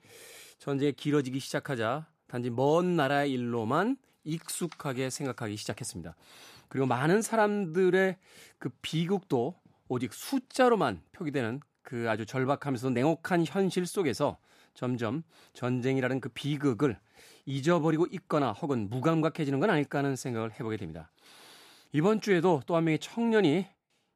전쟁이 길어지기 시작하자 단지 먼 나라의 일로만 익숙하게 생각하기 시작했습니다. 그리고 많은 사람들의 그 비극도 오직 숫자로만 표기되는 그 아주 절박하면서도 냉혹한 현실 속에서 점점 전쟁이라는 그 비극을 잊어버리고 있거나 혹은 무감각해지는 건 아닐까 하는 생각을 해보게 됩니다. 이번 주에도 또한 명의 청년이